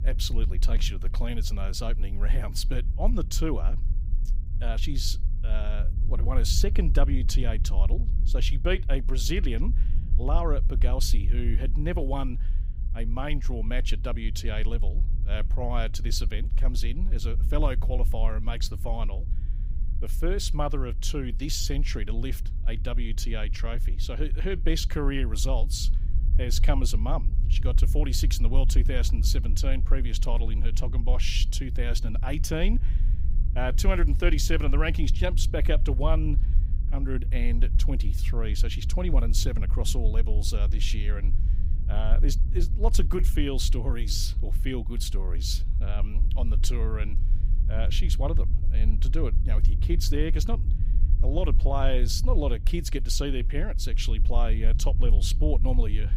absolutely takes you to the cleaners in those opening rounds. But on the tour, uh, she's... Uh, what won her second wta title so she beat a brazilian lara pegalsi who had never won a main draw match at wta level uh, prior to this event comes in as a fellow qualifier and makes the final the first mother of two this century to lift a wta trophy so her, her best career results has come as a mum she got to 46 in the world 2017 previous title in her Toggenbosch 2018 uh, two hundred and thirty-seven and the rankings jumps back up to one hundred and twenty-three. So she's twenty-one and seven across all levels uh, this year. And uh, there's there's lots of good feel stories or feel good stories um, on the tour, and uh, she's one of them. And to do it, you know, with your kids there because not a lot of players, not a lot of kids get to see their parents actually play uh, top-level sport. Normally, you